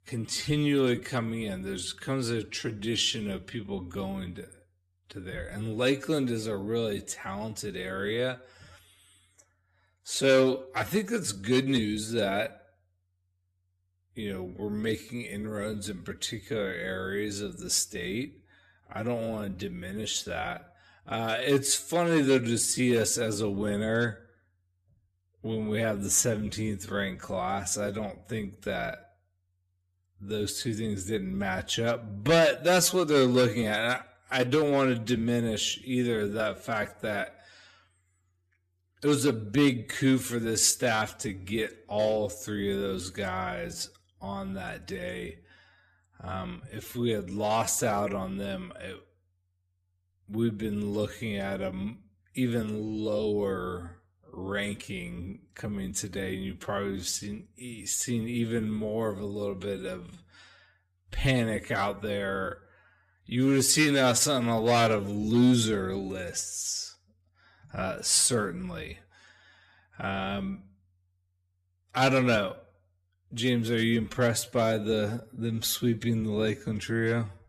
continually coming in there's comes a tradition of people going to, to there and Lakeland is a really talented area so i think that's good news that you know we're making inroads in particular areas of the state i don't want to diminish that uh, it's funny though to see us as a winner when we have the 17th ranked class i don't think that those two things didn't match up but that's what they're looking at and I, I don't want to diminish either that fact that it was a big coup for the staff to get all three of those guys on that day. Um, if we had lost out on them, it, we've been looking at a m- even lower ranking coming today. And you have probably seen seen even more of a little bit of panic out there. You would have seen us on a lot of loser lists, uh, certainly. um I don't know, James. Are you impressed by the them sweeping the Lakeland trio?